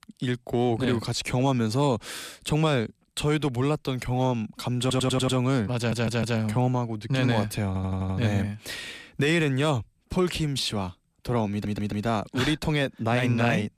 읽고 네. 그리고 같이 경험하면서 정말. 저희도 몰랐던 경험 감정을 맞아요. 경험하고 느낀 네네. 것 같아요. 네. 내일은요, 폴킴 씨와 돌아옵니다. 우리 통해 Nine